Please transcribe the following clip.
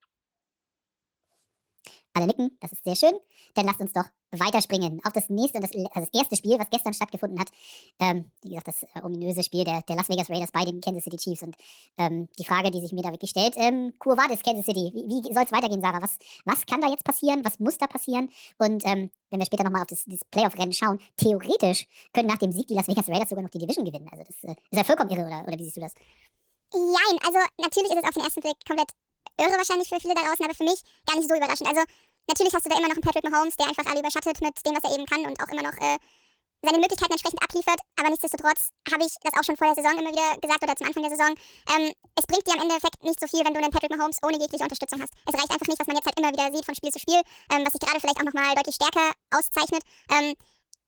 Alle nicken. Das ist sehr schön. Dann lasst uns doch weiterspringen auf das nächste und das, also das erste Spiel, was gestern stattgefunden hat, ähm, wie gesagt, das ominöse Spiel der der Las Vegas Raiders bei den Kansas City Chiefs. Und ähm, die Frage, die sich mir da wirklich stellt, ähm das Kansas City, wie, wie soll es weitergehen, Sarah? Was was kann da jetzt passieren? Was muss da passieren? Und ähm, wenn wir später noch mal auf das dieses Playoff-Rennen schauen, theoretisch können nach dem Sieg die Las Vegas Raiders sogar noch die Division gewinnen. Also, das äh, ist ja vollkommen irre, oder oder wie siehst du das? Jein, also natürlich ist es auf den ersten Blick komplett irre wahrscheinlich für viele da draußen, aber für mich gar nicht so überraschend. Also natürlich hast du da immer noch einen Patrick Mahomes, der einfach alle überschattet mit dem, was er eben kann und auch immer noch äh, seine Möglichkeiten entsprechend abliefert, aber nichtsdestotrotz habe ich das auch schon vor der Saison immer wieder gesagt oder zum Anfang der Saison. Ähm, es bringt dir am Ende effekt nicht so viel, wenn du einen Patrick Mahomes ohne jegliche Unterstützung hast. Es reicht einfach nicht, was man jetzt halt immer wieder sieht von Spiel zu Spiel, was sich gerade vielleicht auch nochmal deutlich stärker auszeichnet.